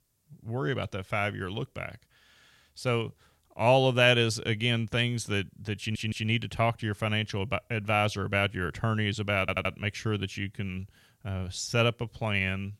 worry about that five year look back. So all of that is again things that that you need to talk to your financial advisor about your attorneys about make sure that you can uh, set up a plan